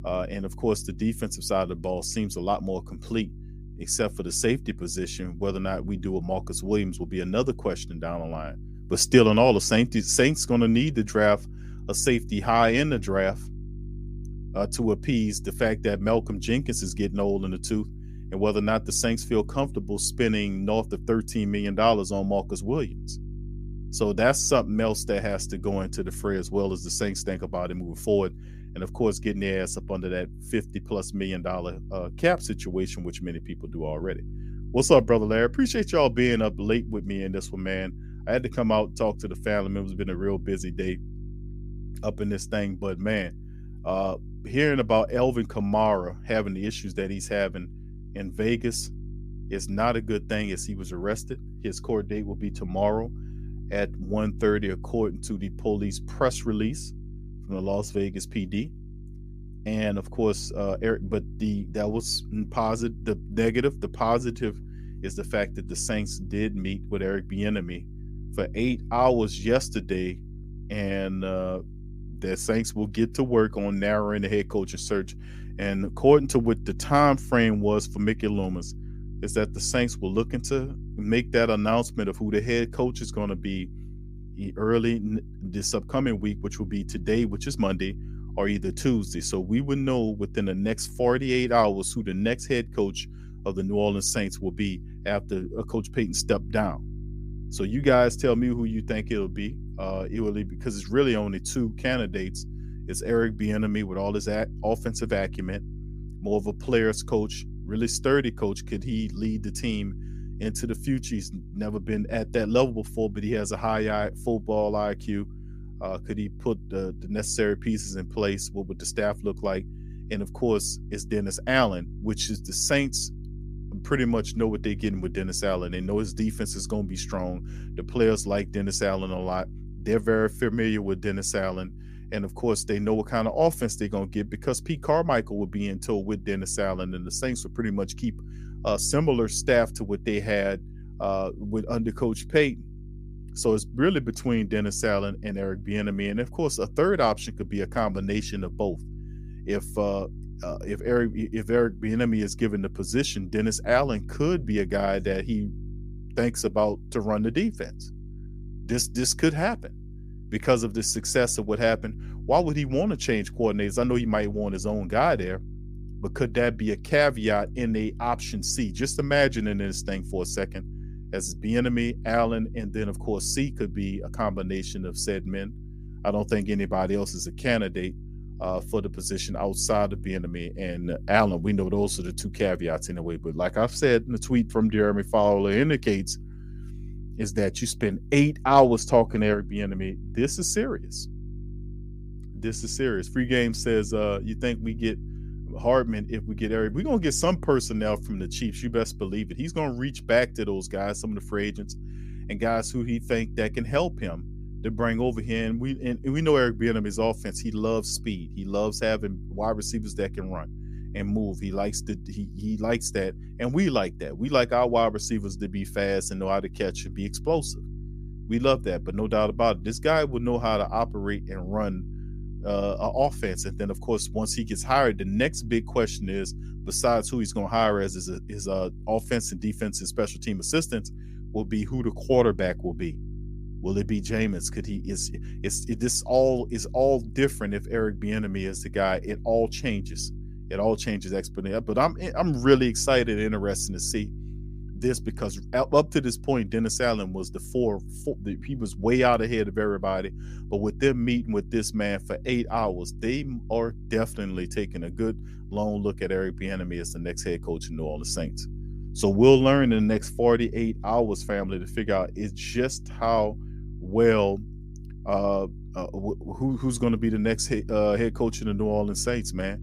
and of course the defensive side of the ball seems a lot more complete except for the safety position whether or not we do a marcus williams will be another question down the line but still, in all the Saints, going to need to draft a safety high in the draft uh, to appease the fact that Malcolm Jenkins is getting old in the tooth, and whether or not the Saints feel comfortable spending north of thirteen million dollars on Marcus Williams. So that's something else that has to go into the fray as well as the Saints think about it moving forward, and of course getting their ass up under that fifty-plus million dollar uh, cap situation, which many people do already. What's up, brother Larry? Appreciate y'all being up late with me in this one, man. I had to come out talk to the family. It was been a real busy day up in this thing, but man, uh hearing about Elvin Kamara having the issues that he's having in Vegas is not a good thing. As he was arrested, his court date will be tomorrow at 1.30, according to the police press release from the Las Vegas PD. And of course, uh Eric. But the that was positive. The negative. The positive is the fact that the Saints did meet with Eric Bieniemy. For eight hours yesterday, and uh that Saints will get to work on narrowing the head coach search. And according to what the time frame was for Mickey Loomis, is that the Saints were looking to make that announcement of who the head coach is going to be early this upcoming week, which will be today, which is Monday, or either Tuesday. So we would know within the next forty-eight hours who the next head coach of the New Orleans Saints will be after coach Peyton stepped down. So you guys tell me who you think it'll be. Uh it will be because it's really only two candidates. It's Eric Bienami with all his a- offensive acumen, more of a player's coach, really sturdy coach. Could he lead the team into the future? He's never been at that level before, but he has a high football IQ. Uh, could he put the, the necessary pieces in place? What would the staff look like? And of course, it's Dennis Allen, which is the Saints pretty much know what they're getting with dennis allen they know his defense is going to be strong the players like dennis allen a lot they're very familiar with dennis allen and of course they know what kind of offense they're going to get because pete carmichael will be in tow with dennis allen and the saints will pretty much keep a similar staff to what they had uh, with under coach peyton so it's really between dennis allen and eric benneman and of course a third option could be a combination of both if uh, uh, if Eric, if Eric Bien-Ami is given the position, Dennis Allen could be a guy that he thinks about to run the defense. This, this could happen because of the success of what happened. Why would he want to change coordinators? I know he might want his own guy there, but could that be a caveat in the option C? Just imagining this thing for a second, as enemy, Allen, and then of course C could be a combination of said men. I don't think anybody else is a candidate. Uh, for the position outside of Vietnamese and uh, Allen, we know those are the two caveats in a way. But like I've said, in the tweet from Jeremy Fowler indicates is that you spend eight hours talking to Eric me. This is serious. This is serious. Free Game says uh, you think we get Hartman. if we get Eric. We're gonna get some personnel from the Chiefs. You best believe it. He's gonna reach back to those guys, some of the free agents and guys who he think that can help him. To bring over here, and we and we know Eric Bienem is offense. He loves speed. He loves having wide receivers that can run and move. He likes to he he likes that, and we like that. We like our wide receivers to be fast and know how to catch and be explosive. We love that, but no doubt about it, this guy will know how to operate and run an uh, uh, offense. And then, of course, once he gets hired, the next big question is, besides who he's going to hire as his offense and defense and special team assistants, will be who the quarterback will be will it be Jameis? could he is it's this all is all different if eric bienemy is the guy it all changes it all changes exponentially but i'm i'm really excited and interesting to see this because up to this point dennis allen was the four, four the, he was way out ahead of everybody but with them meeting with this man for 8 hours they are definitely taking a good long look at eric bienemy as the next head coach in new orleans saints so we'll learn in the next 48 hours family to figure out it's just how well, uh, uh, who, who's going to be the next hit, uh, head coach in the New Orleans Saints, man?